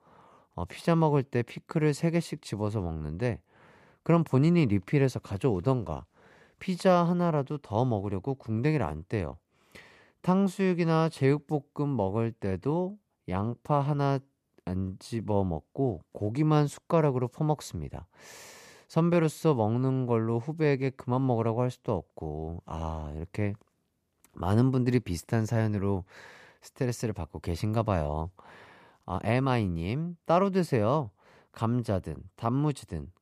어, 피자 먹을 때 피클을 (3개씩) 집어서 먹는데 그럼 본인이 리필해서 가져오던가 피자 하나라도 더 먹으려고 궁뎅이를 안 떼요 탕수육이나 제육볶음 먹을 때도 양파 하나 안 집어먹고 고기만 숟가락으로 퍼먹습니다 선배로서 먹는 걸로 후배에게 그만 먹으라고 할 수도 없고 아 이렇게 많은 분들이 비슷한 사연으로 스트레스를 받고 계신가 봐요. 아, MI님, 따로 드세요. 감자든 단무지든